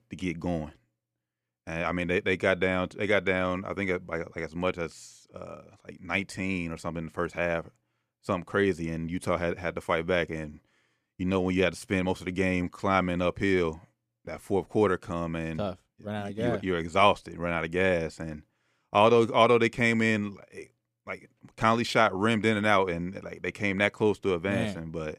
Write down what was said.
to get going. And I mean, they, they got down they got down I think by, like as much as uh, like nineteen or something in the first half, something crazy, and Utah had had to fight back. And you know, when you had to spend most of the game climbing uphill, that fourth quarter come and. Tough. Run out of gas. You're, you're exhausted. Run out of gas, and although although they came in like Conley like shot rimmed in and out, and like they came that close to advancing, Man. but